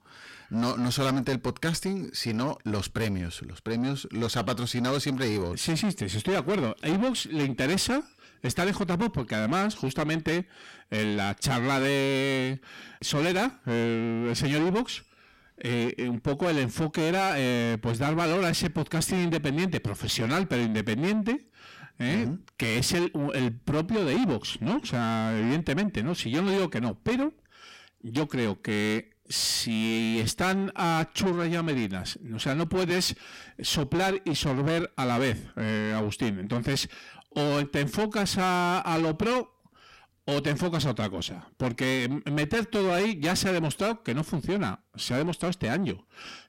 No, no solamente el podcasting, sino los premios. Los premios los ha patrocinado siempre iVox. Sí, sí, sí, estoy de acuerdo. Evox le interesa estar en JPOP, porque además, justamente en la charla de Solera, el señor Evox, eh, un poco el enfoque era eh, pues dar valor a ese podcasting independiente, profesional, pero independiente, eh, uh-huh. que es el, el propio de IVOX, ¿no? O sea, evidentemente, ¿no? Si yo no digo que no, pero yo creo que. Si están a churras y a medinas, o sea, no puedes soplar y sorber a la vez, eh, Agustín. Entonces, o te enfocas a, a lo pro. O te enfocas a otra cosa. Porque meter todo ahí ya se ha demostrado que no funciona. Se ha demostrado este año.